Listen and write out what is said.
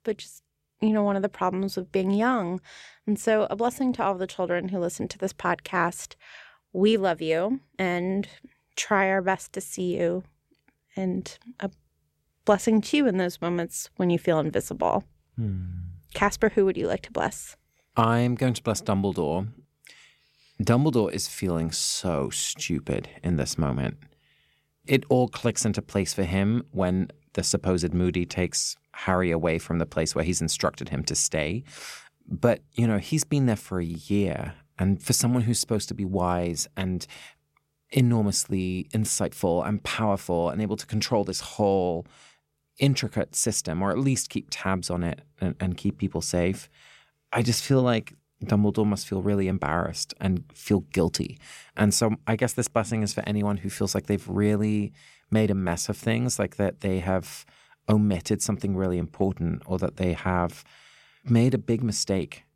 but just you know one of the problems of being young. And so a blessing to all of the children who listen to this podcast. We love you and try our best to see you and a- Blessing to you in those moments when you feel invisible. Hmm. Casper, who would you like to bless? I'm going to bless Dumbledore. Dumbledore is feeling so stupid in this moment. It all clicks into place for him when the supposed Moody takes Harry away from the place where he's instructed him to stay. But, you know, he's been there for a year. And for someone who's supposed to be wise and enormously insightful and powerful and able to control this whole. Intricate system, or at least keep tabs on it and, and keep people safe. I just feel like Dumbledore must feel really embarrassed and feel guilty. And so, I guess this blessing is for anyone who feels like they've really made a mess of things, like that they have omitted something really important or that they have made a big mistake,